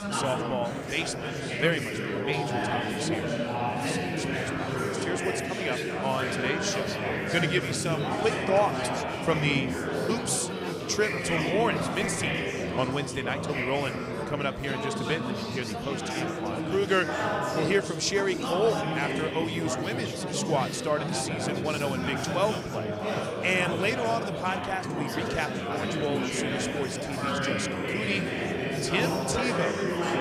And softball and baseball will very much be major topics here on the Sooner Sports Podcast. Here's what's coming up on today's show. Going to give you some quick thoughts from the Hoops – trip to Lawrence. Men's team on Wednesday night. Toby Rowland coming up here in just a bit. Then you'll hear the post game with Lon Kruger. We'll hear from Sherry Cole after OU's women's squad started the season 1-0 in Big 12 play. And later on in the podcast, we recap the Orange Bowl with Sooner Sports TV's Jessica Cootie and Tim Tebow.